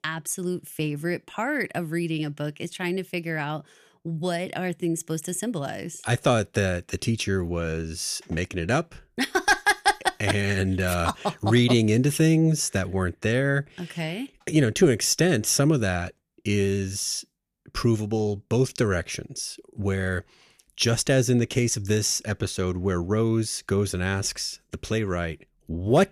absolute favorite part of reading a book is trying to figure out what are things supposed to symbolize i thought that the teacher was making it up And uh, oh. reading into things that weren't there. Okay. You know, to an extent, some of that is provable both directions, where just as in the case of this episode, where Rose goes and asks the playwright, What